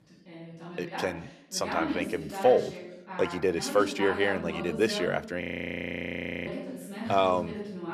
it can sometimes make him fold like he did his first year here, and like he did this year after inking um,